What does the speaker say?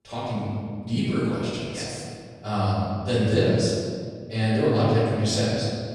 talking deeper questions, yes. Um, than this, and there were a lot of times we just sat and